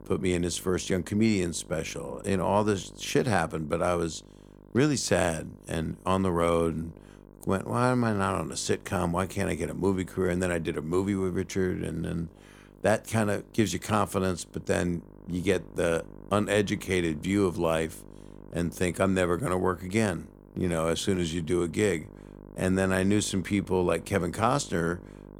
put me in his first Young Comedian special. And all this shit happened. But I was really sad and on the road and went, Why am I not on a sitcom? Why can't I get a movie career? And then I did a movie with Richard. And then that kind of gives you confidence. But then you get the uneducated view of life and think, I'm never going to work again, you know, as soon as you do a gig. And then I knew some people like Kevin Costner,